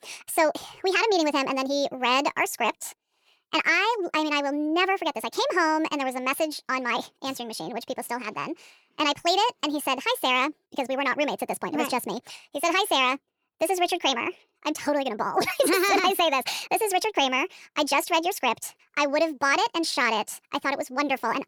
so we had a meeting with him and then he read our script and i i mean i will never forget this i came home and there was a message on my answering machine which people still had then and i played it and he said hi sarah because we were not roommates at this point it right. was just me he said hi sarah this is richard kramer I'm totally gonna ball when, when I say this. This is Richard Kramer. I just read your script. I would have bought it and shot it. I thought it was wonderful, and